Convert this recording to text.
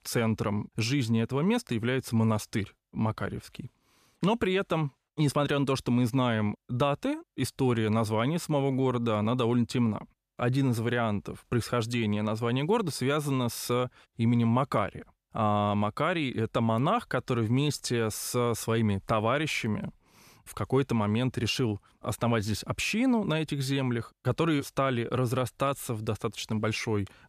центром жизни этого места является монастырь Макаревский. Но при этом, несмотря на то, что мы знаем даты, история названия самого города, она довольно темна один из вариантов происхождения названия города связан с именем Макария. А Макарий — это монах, который вместе со своими товарищами в какой-то момент решил основать здесь общину на этих землях, которые стали разрастаться в достаточно большой